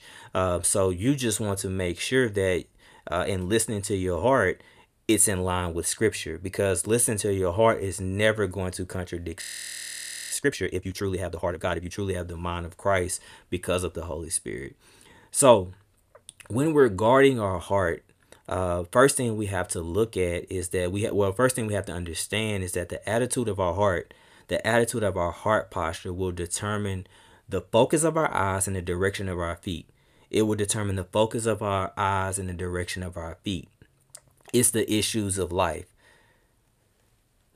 Uh, so you just want to make sure that uh, in listening to your heart, it's in line with scripture because listen to your heart is never going to contradict scripture if you truly have the heart of God, if you truly have the mind of Christ because of the Holy Spirit. So, when we're guarding our heart, uh, first thing we have to look at is that we have, well, first thing we have to understand is that the attitude of our heart, the attitude of our heart posture will determine the focus of our eyes and the direction of our feet. It will determine the focus of our eyes and the direction of our feet it's the issues of life